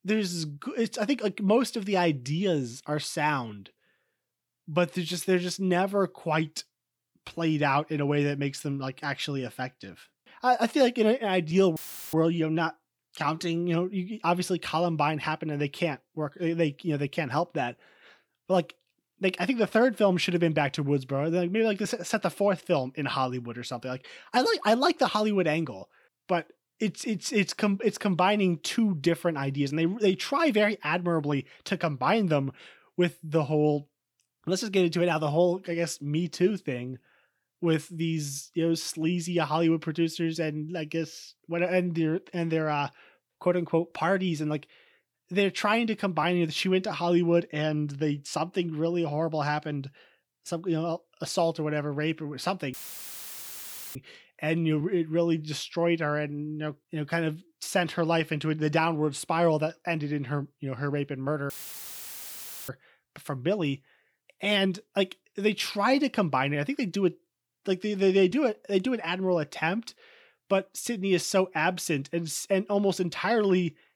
there's it's i think like most of the ideas are sound but they just they're just never quite played out in a way that makes them like actually effective. I, I feel like in an ideal world you know not counting you know you, obviously Columbine happened and they can't work they you know they can't help that. But like like I think the third film should have been back to Woodsboro maybe like they set the fourth film in Hollywood or something like I like I like the Hollywood angle, but it's it's it's com- it's combining two different ideas and they they try very admirably to combine them with the whole let's just get into it now the whole I guess me too thing. With these you know sleazy Hollywood producers and I guess what and their and their uh quote unquote parties and like they're trying to combine it you know, she went to Hollywood and they something really horrible happened some you know assault or whatever rape or something and you know, it really destroyed her and you know, you know kind of sent her life into the downward spiral that ended in her you know her rape and murder from Billy and like they try to combine it I think they do it. Like they, they, they do it they do an admirable attempt, but Sydney is so absent and and almost entirely